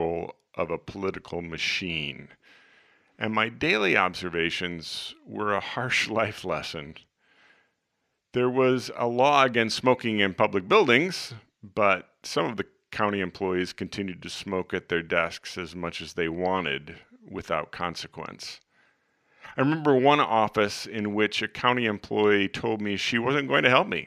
of a political machine, and my daily observations were a harsh life lesson. There was a law against smoking in public buildings. But some of the county employees continued to smoke at their desks as much as they wanted, without consequence. I remember one office in which a county employee told me she wasn't going to help me,